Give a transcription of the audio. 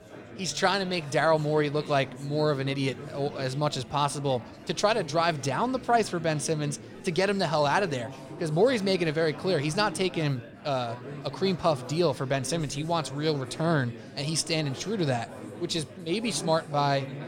He's trying to make Daryl Morey look like more of an idiot as much as possible to try to drive down the price for Ben Simmons to get him the hell out of there. Because Morey's making it very clear he's not taking uh, a cream puff deal for Ben Simmons. He wants real return and he's standing true to that, which is maybe smart by